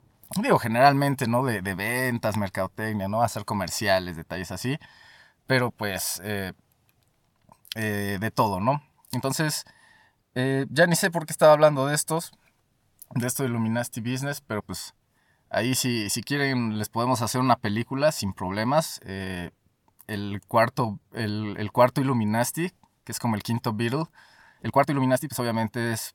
digo, generalmente, ¿no? De, de ventas, mercadotecnia, ¿no? Hacer comerciales, detalles así, pero pues eh, eh, de todo, ¿no? Entonces, eh, ya ni sé por qué estaba hablando de estos. De esto de Illuminati Business, pero pues ahí si, si quieren les podemos hacer una película sin problemas. Eh, el cuarto, el, el cuarto Illuminati, que es como el quinto Beatle. El cuarto Illuminati, pues obviamente es